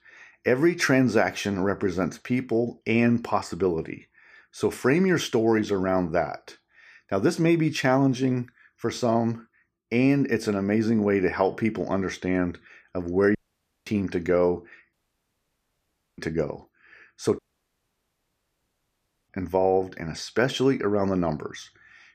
Every transaction represents people and possibility. So frame your stories around that. Now, this may be challenging for some, and it's an amazing way to help people understand of where team to go to go. So, involved and especially around the numbers.